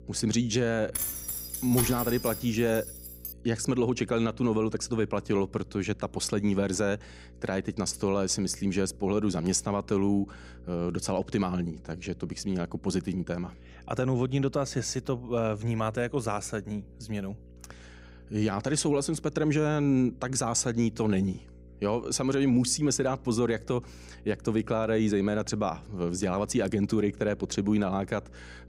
musím říct, že možná tady platí, že jak jsme dlouho čekali na tu novelu, tak se to vyplatilo, protože ta poslední verze, která je teď na stole, si myslím, že je z pohledu zaměstnavatelů docela optimální, takže to bych zmínil jako pozitivní téma. A ten úvodní dotaz, jestli to vnímáte jako zásadní změnu? Já tady souhlasím s Petrem, že tak zásadní to není. Jo, samozřejmě musíme si dát pozor, jak to, jak to, vykládají zejména třeba vzdělávací agentury, které potřebují nalákat,